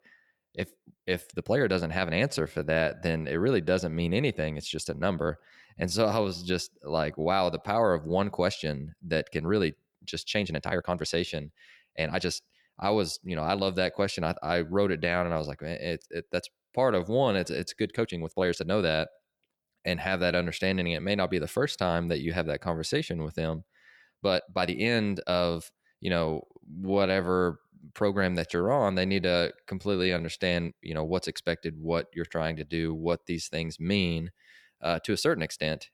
if if the player doesn't have an answer for that, then it really doesn't mean anything. It's just a number. And so I was just like, "Wow, the power of one question that can really..." Just change an entire conversation, and I just I was you know I love that question. I, I wrote it down and I was like, Man, it, it that's part of one. It's it's good coaching with players to know that and have that understanding. It may not be the first time that you have that conversation with them, but by the end of you know whatever program that you're on, they need to completely understand you know what's expected, what you're trying to do, what these things mean. Uh, to a certain extent,